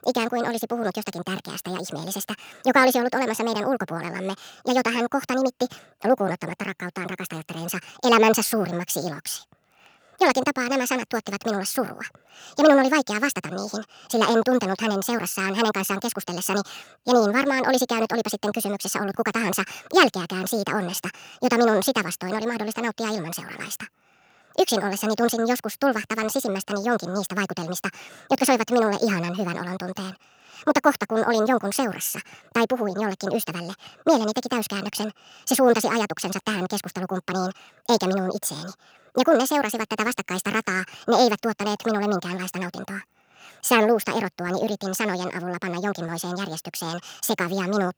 ikään kuin olisi puhunut jostakin tärkeästä ja ihmeellisestä, joka olisi ollut olemassa meidän ulkopuolellamme ja jota hän kohta nimitti, lukuun ottamatta rakkauttaan rakastajattareensa, elämänsä suurimmaksi iloksi. Jollakin tapaa nämä sanat tuottivat minulle surua ja minun oli vaikea vastata niihin, sillä en tuntenut hänen seurassaan, hänen kanssaan keskustellessani, ja niin varmaan olisi käynyt, olipa sitten kysymyksessä ollut kuka tahansa, jälkeäkään siitä onnesta, jota minun sitä vastoin oli mahdollista nauttia ilman seuralaista. Yksin ollessani tunsin joskus tulvahtavan sisimmästäni jonkin niistä vaikutelmista, jotka soivat minulle ihanan hyvän olon tunteen. Mutta kohta kun olin jonkun seurassa tai puhuin jollekin ystävälle, mieleni teki täyskäännöksen. Se suuntasi ajatuksensa tähän keskustelukumppaniin, eikä minuun itseeni. Ja kun ne seurasivat tätä vastakkaista rataa, ne eivät tuottaneet minulle minkäänlaista nautintoa. Sään luusta erottuani yritin sanojen avulla panna jonkinmoiseen järjestykseen sekavia